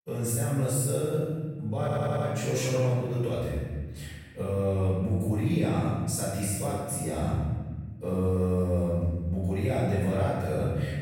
înseamnă să bagi o șaurma cu de toate. Bucuria, satisfacția, bucuria adevărată